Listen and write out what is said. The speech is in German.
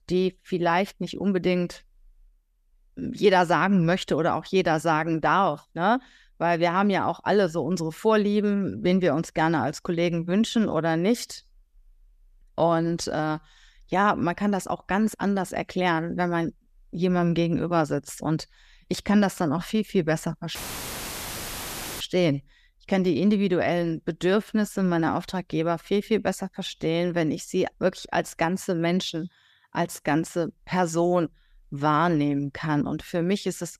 die vielleicht nicht unbedingt jeder sagen möchte oder auch jeder sagen darf, ne? Weil wir haben ja auch alle so unsere Vorlieben, wen wir uns gerne als Kollegen wünschen oder nicht. Und äh, ja, man kann das auch ganz anders erklären, wenn man jemandem gegenüber sitzt. Und ich kann das dann auch viel, viel besser verstehen. Ich kann die individuellen Bedürfnisse meiner Auftraggeber viel, viel besser verstehen, wenn ich sie wirklich als ganze Menschen, als ganze Person wahrnehmen kann. Und für mich ist es